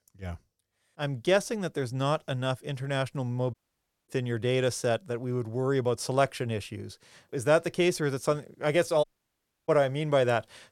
Yeah, I'm guessing that there's not enough international mobility within your data set that we would worry about selection issues. Is that the case, or is it something? I guess I'll, What do I mean by that?